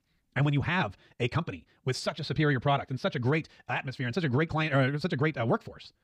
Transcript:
and when you have a company with such a superior product and such a great atmosphere and such a great client or such a great uh, workforce